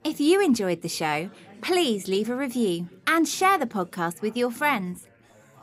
if you enjoyed the show please leave a review and share the podcast with your friends